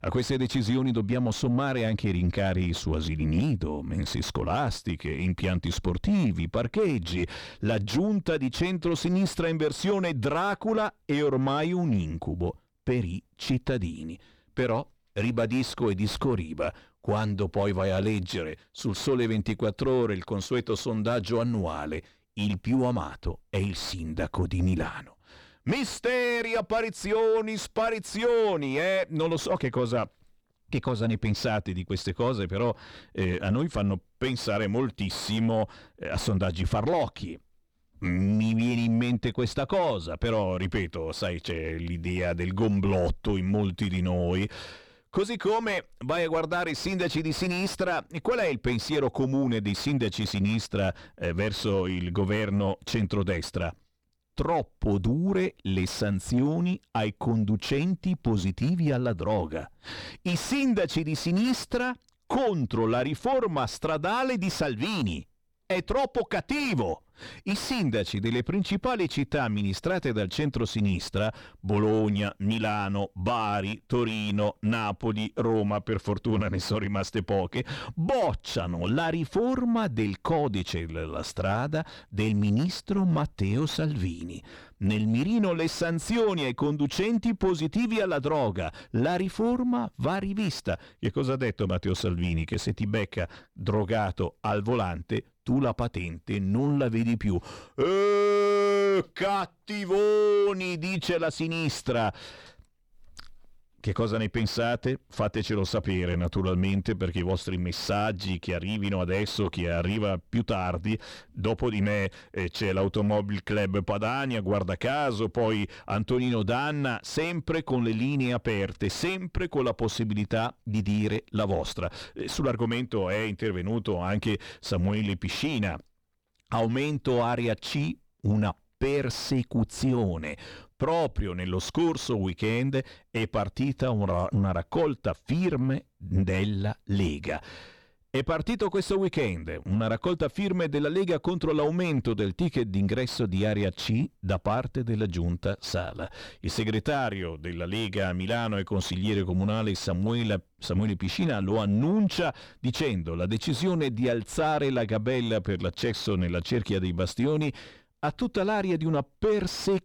A queste decisioni dobbiamo sommare anche i rincari su asili nido, mensi scolastiche, impianti sportivi, parcheggi. La giunta di centrosinistra in versione Dracula è ormai un incubo per i cittadini, però... Ribadisco e discoriva quando poi vai a leggere sul Sole 24 ore il consueto sondaggio annuale. Il più amato è il Sindaco di Milano. Misteri, apparizioni, sparizioni. Eh? Non lo so che cosa, che cosa ne pensate di queste cose, però eh, a noi fanno pensare moltissimo a sondaggi farlocchi. Mi viene in mente questa cosa, però ripeto, sai, c'è l'idea del gomblotto in molti di noi. Così come vai a guardare i sindaci di sinistra, e qual è il pensiero comune dei sindaci di sinistra verso il governo centrodestra? Troppo dure le sanzioni ai conducenti positivi alla droga. I sindaci di sinistra contro la riforma stradale di Salvini. È troppo cattivo. I sindaci delle principali città amministrate dal centro-sinistra, Bologna, Milano, Bari, Torino, Napoli, Roma, per fortuna ne sono rimaste poche, bocciano la riforma del codice della strada del ministro Matteo Salvini. Nel mirino le sanzioni ai conducenti positivi alla droga. La riforma va rivista. Che cosa ha detto Matteo Salvini? Che se ti becca drogato al volante... Tu la patente non la vedi più. Eh, cattivoni, dice la sinistra. Che cosa ne pensate? Fatecelo sapere naturalmente perché i vostri messaggi che arrivino adesso, che arriva più tardi, dopo di me eh, c'è l'automobile Club Padania, guarda caso, poi Antonino Danna, sempre con le linee aperte, sempre con la possibilità di dire la vostra. E sull'argomento è intervenuto anche Samuele Piscina. Aumento aria C, una persecuzione. Proprio nello scorso weekend è partita una raccolta firme della Lega. È partito questo weekend una raccolta firme della Lega contro l'aumento del ticket d'ingresso di area C da parte della giunta Sala. Il segretario della Lega a Milano e consigliere comunale Samuele Samuel Piscina lo annuncia dicendo la decisione di alzare la gabella per l'accesso nella cerchia dei bastioni a tutta l'aria di una